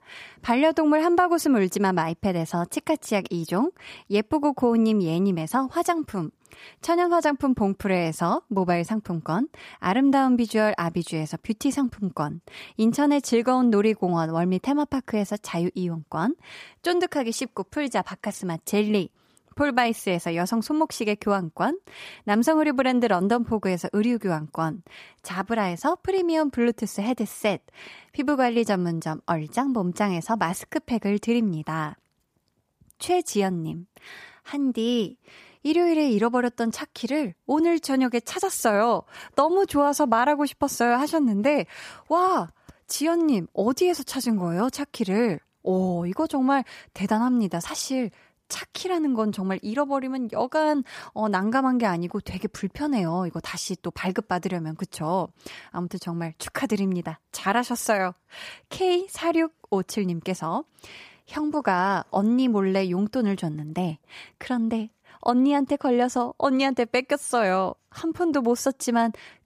반려동물 한바구스 울지만마이패드에서 치카치약 2종, 예쁘고 고운님 예님에서 화장품, 천연 화장품 봉프레에서 모바일 상품권, 아름다운 비주얼 아비주에서 뷰티 상품권, 인천의 즐거운 놀이공원 월미 테마파크에서 자유 이용권, 쫀득하게 쉽고 풀자 바카스마 젤리. 폴바이스에서 여성 손목시계 교환권, 남성 의류 브랜드 런던 포그에서 의류 교환권, 자브라에서 프리미엄 블루투스 헤드셋, 피부 관리 전문점 얼짱 몸짱에서 마스크 팩을 드립니다. 최지연 님. 한디 일요일에 잃어버렸던 차키를 오늘 저녁에 찾았어요. 너무 좋아서 말하고 싶었어요 하셨는데 와, 지연 님, 어디에서 찾은 거예요, 차키를? 오, 이거 정말 대단합니다. 사실 차키라는 건 정말 잃어버리면 여간, 어, 난감한 게 아니고 되게 불편해요. 이거 다시 또 발급받으려면, 그쵸? 아무튼 정말 축하드립니다. 잘하셨어요. K4657님께서, 형부가 언니 몰래 용돈을 줬는데, 그런데 언니한테 걸려서 언니한테 뺏겼어요. 한 푼도 못 썼지만,